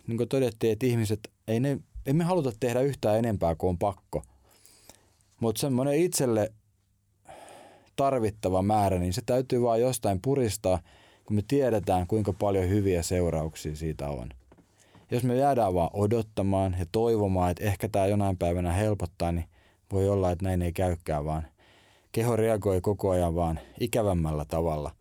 Niin kuin todettiin, että ihmiset, ei, me haluta tehdä yhtään enempää kuin on pakko. Mutta semmonen itselle tarvittava määrä, niin se täytyy vaan jostain puristaa, kun me tiedetään, kuinka paljon hyviä seurauksia siitä on. Jos me jäädään vaan odottamaan ja toivomaan, että ehkä tämä jonain päivänä helpottaa, niin voi olla, että näin ei käykään, vaan keho reagoi koko ajan vaan ikävämmällä tavalla.